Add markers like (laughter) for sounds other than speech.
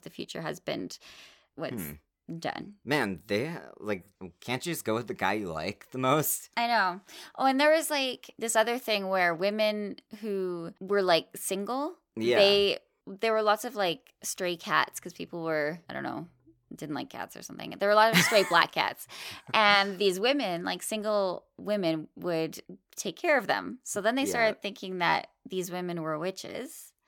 the future husband what's hmm. done man they like can't you just go with the guy you like the most i know oh and there was like this other thing where women who were like single yeah. they there were lots of like stray cats because people were i don't know didn't like cats or something there were a lot of straight (laughs) black cats and these women like single women would take care of them so then they started yeah. thinking that these women were witches